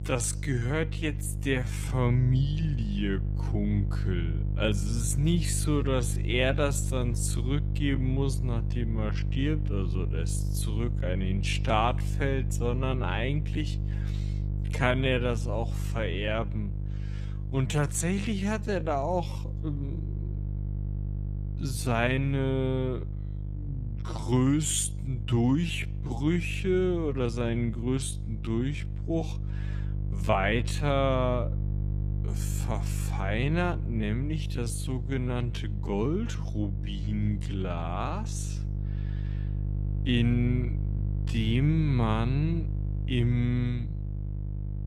Das gehört jetzt der Familie Kunkel. Also es ist nicht so, dass er das dann zurückgeben muss, nachdem er stirbt, also das zurück an den Staat fällt, sondern eigentlich kann er das auch vererben. Und tatsächlich hat er da auch seine größten Durchbrüche oder seinen größten Durchbruch weiter verfeinert, nämlich das sogenannte Goldrubinglas, in dem man im,